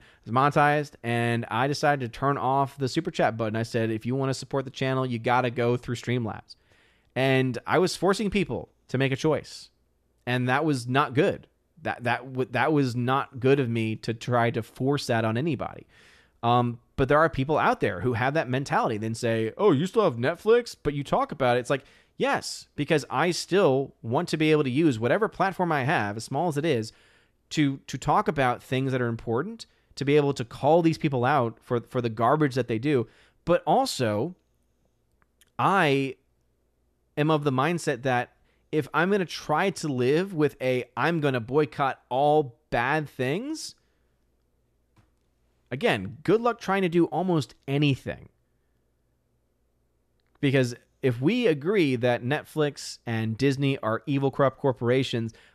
it was monetized and i decided to turn off the super chat button i said if you want to support the channel you got to go through streamlabs and i was forcing people to make a choice and that was not good that that that was not good of me to try to force that on anybody um but there are people out there who have that mentality then say, "Oh, you still have Netflix, but you talk about it." It's like, "Yes, because I still want to be able to use whatever platform I have, as small as it is, to to talk about things that are important, to be able to call these people out for for the garbage that they do. But also, I am of the mindset that if I'm going to try to live with a I'm going to boycott all bad things, Again, good luck trying to do almost anything. Because if we agree that Netflix and Disney are evil, corrupt corporations,